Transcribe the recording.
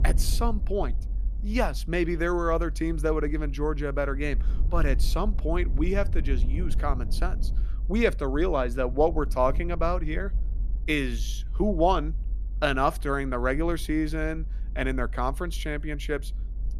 At some point, yes, maybe there were other teams that would have given Georgia a better game, but at some point, we have to just use common sense. We have to realize that what we're talking about here is who won enough during the regular season and in their conference championships